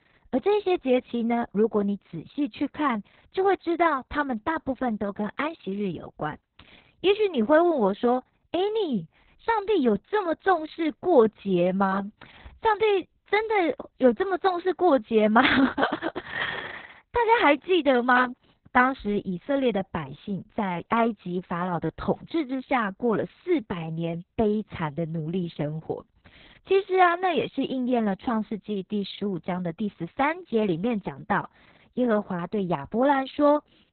，而这些节期呢，如果你仔细去看，就会知道他们大部分都跟安息日有关。也许你会问我说诶你上帝有这么重视过节吗？上帝真的有这么重视过节吗？大家还记得吗？当时以色列的百姓在埃及法老的统治之下，过了四百年悲惨的奴隶生活。其实啊，那也是应验了《创世纪》第十五章的第十三节里面讲到，耶和华对亚伯兰说